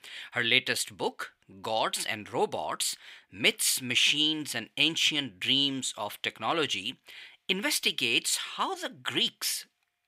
Her latest book, Gods and Robots Myths, Machines, and Ancient Dreams of Technology, investigates how the Greeks